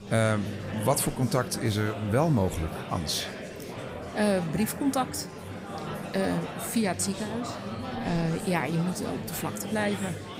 Uh, wat voor contact is er wel mogelijk, Ans? Uh, briefcontact uh, via het ziekenhuis. Uh, ja, je moet op de vlakte blijven,